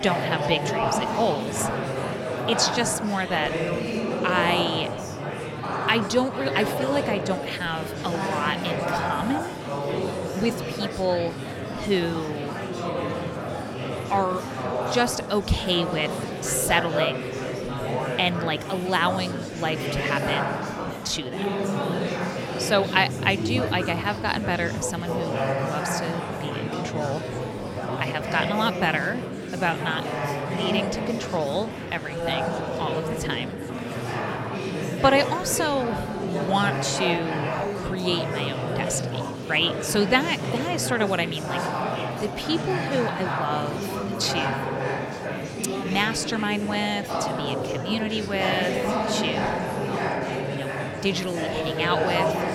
don't have big dreams and goals it's just more that i i don't really i feel like i don't have a lot in common with people who are just okay with settling and like allowing life to happen to them. So I I do like I have gotten better as someone who loves to be in control. I have gotten a lot better about not needing to control everything all of the time. But I also want to create my own destiny, right? So that that is sort of what I mean like the people who i love to mastermind with to be in community with to you know digitally hang out with